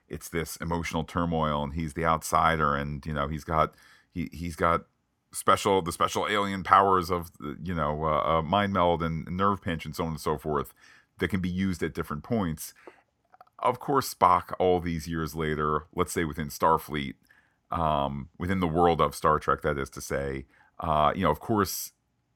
it's this emotional turmoil and he's the outsider and you know he's got he he's got special the special alien powers of you know uh, uh, mind meld and nerve pinch and so on and so forth that can be used at different points of course, Spock, all these years later, let's say within Starfleet, um, within the world of Star Trek, that is to say, uh, you know, of course,